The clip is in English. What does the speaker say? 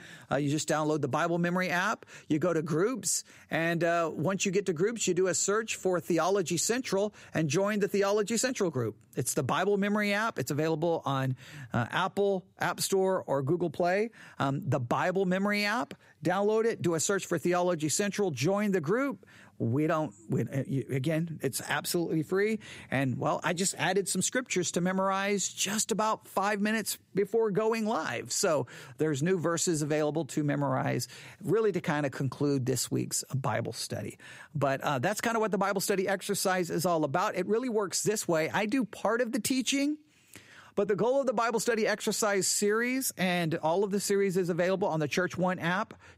Uh, you just download the Bible Memory app. You go to groups. And uh, once you get to groups, you do a search for Theology Central and join the Theology Central group. It's the Bible Memory app, it's available on uh, Apple App Store or Google Play. Um, the Bible Memory app, download it, do a search for Theology Central, join the group. We don't, we, again, it's absolutely free. And well, I just added some scriptures to memorize just about five minutes before going live. So there's new verses available to memorize, really to kind of conclude this week's Bible study. But uh, that's kind of what the Bible study exercise is all about. It really works this way I do part of the teaching, but the goal of the Bible study exercise series and all of the series is available on the Church One app